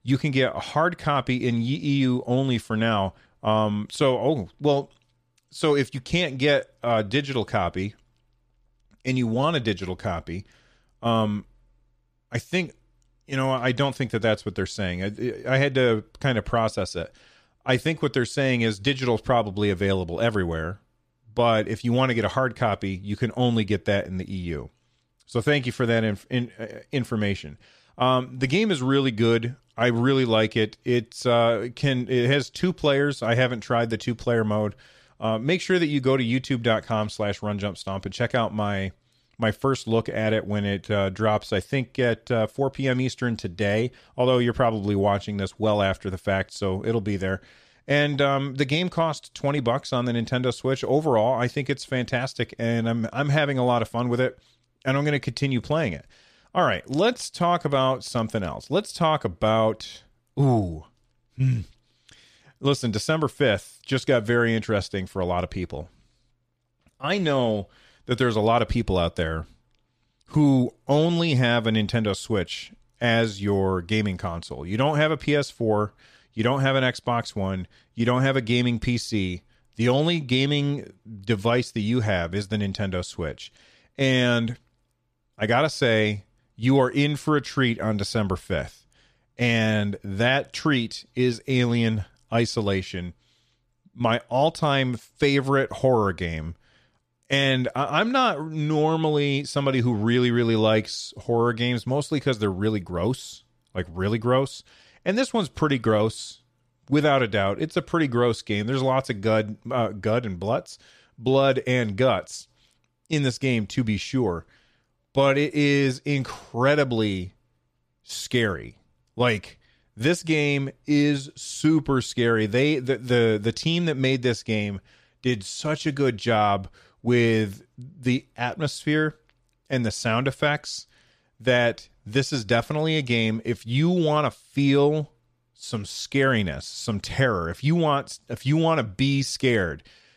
you can get a hard copy in eu only for now um, so oh well so if you can't get a digital copy and you want a digital copy um, i think you know i don't think that that's what they're saying i, I had to kind of process it I think what they're saying is digital is probably available everywhere, but if you want to get a hard copy, you can only get that in the EU. So thank you for that in, in, uh, information. Um, the game is really good. I really like it. It uh, can it has two players. I haven't tried the two player mode. Uh, make sure that you go to YouTube.com/runjumpstomp and check out my my first look at it when it uh, drops i think at uh, 4 p.m. eastern today although you're probably watching this well after the fact so it'll be there and um, the game cost 20 bucks on the nintendo switch overall i think it's fantastic and i'm i'm having a lot of fun with it and i'm going to continue playing it all right let's talk about something else let's talk about ooh mm. listen december 5th just got very interesting for a lot of people i know that there's a lot of people out there who only have a Nintendo Switch as your gaming console. You don't have a PS4, you don't have an Xbox One, you don't have a gaming PC. The only gaming device that you have is the Nintendo Switch. And I got to say you are in for a treat on December 5th. And that treat is Alien Isolation, my all-time favorite horror game. And I'm not normally somebody who really, really likes horror games, mostly because they're really gross, like really gross. And this one's pretty gross, without a doubt. It's a pretty gross game. There's lots of gut, uh, and bluts, blood and guts in this game, to be sure. But it is incredibly scary. Like this game is super scary. They, the the the team that made this game did such a good job with the atmosphere and the sound effects that this is definitely a game if you want to feel some scariness some terror if you want if you want to be scared